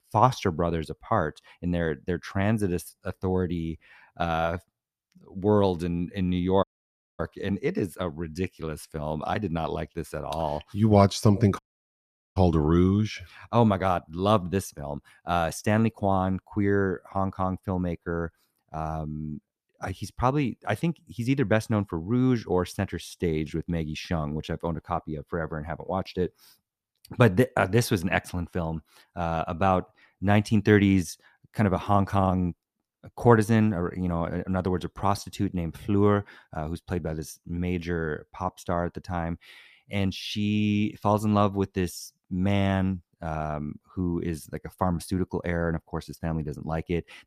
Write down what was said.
foster brothers apart in their their transitist authority uh, world in, in New York. And it is a ridiculous film. I did not like this at all. You watched something called Rouge? Oh my God, loved this film. Uh, Stanley Kwan, queer Hong Kong filmmaker. Um, He's probably, I think, he's either best known for Rouge or Center Stage with Maggie Shung, which I've owned a copy of forever and haven't watched it. But th- uh, this was an excellent film uh, about 1930s, kind of a Hong Kong courtesan, or you know, in other words, a prostitute named Fleur, uh, who's played by this major pop star at the time, and she falls in love with this man um, who is like a pharmaceutical heir, and of course, his family doesn't like it.